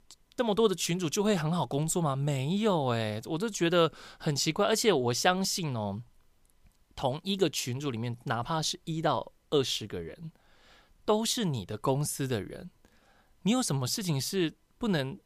这么多的群主就会很好工作吗？没有哎、欸，我都觉得很奇怪。而且我相信哦，同一个群主里面，哪怕是一到二十个人，都是你的公司的人。你有什么事情是不能